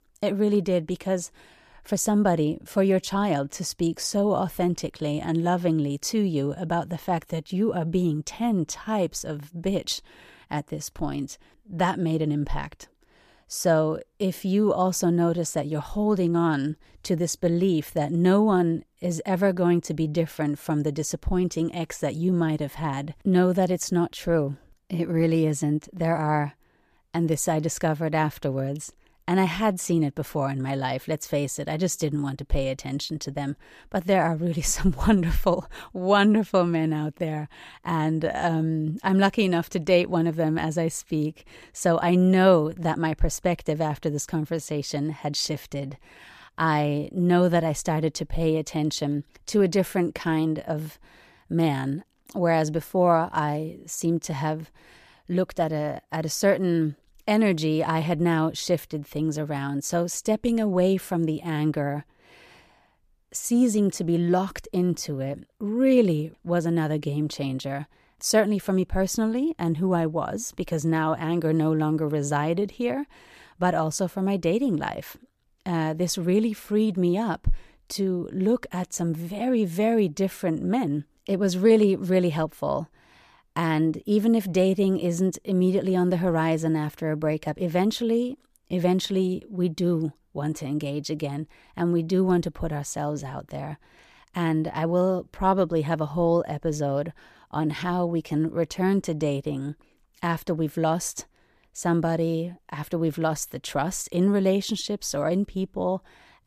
It really did because. For somebody, for your child to speak so authentically and lovingly to you about the fact that you are being 10 types of bitch at this point, that made an impact. So if you also notice that you're holding on to this belief that no one is ever going to be different from the disappointing ex that you might have had, know that it's not true. It really isn't. There are, and this I discovered afterwards. And I had seen it before in my life. Let's face it; I just didn't want to pay attention to them. But there are really some wonderful, wonderful men out there, and um, I'm lucky enough to date one of them as I speak. So I know that my perspective after this conversation had shifted. I know that I started to pay attention to a different kind of man, whereas before I seemed to have looked at a at a certain. Energy, I had now shifted things around. So, stepping away from the anger, ceasing to be locked into it, really was another game changer. Certainly for me personally and who I was, because now anger no longer resided here, but also for my dating life. Uh, this really freed me up to look at some very, very different men. It was really, really helpful and even if dating isn't immediately on the horizon after a breakup eventually eventually we do want to engage again and we do want to put ourselves out there and i will probably have a whole episode on how we can return to dating after we've lost somebody after we've lost the trust in relationships or in people